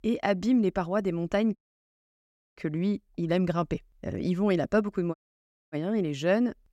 et abîment les parois des montagnes que lui il aime grimper. Euh, Yvon il n'a pas beaucoup de moyens, il est jeune,